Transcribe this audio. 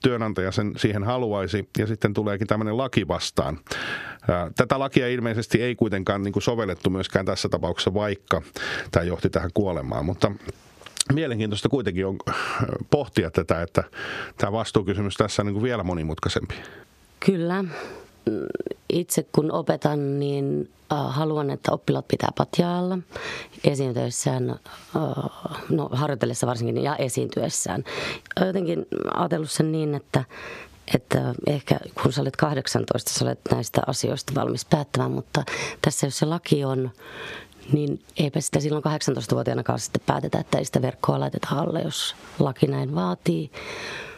työnantaja sen siihen haluaisi ja sitten tuleekin tämmöinen laki vastaan. Öö, tätä lakia ilmeisesti ei kuitenkaan niinku sovellettu myöskään tässä tapauksessa, vaikka tämä johti tähän kuolemaan. Mutta Mielenkiintoista kuitenkin on pohtia tätä, että tämä vastuukysymys tässä on niin kuin vielä monimutkaisempi. Kyllä. Itse kun opetan, niin haluan, että oppilaat pitää patjaalla esiintyessään, no harjoitellessa varsinkin niin ja esiintyessään. Olen jotenkin ajatellut sen niin, että, että ehkä kun sä olet 18, sä olet näistä asioista valmis päättämään, mutta tässä jos se laki on, niin eipä sitä silloin 18-vuotiaana kanssa sitten päätetä, että ei sitä verkkoa laiteta alle, jos laki näin vaatii.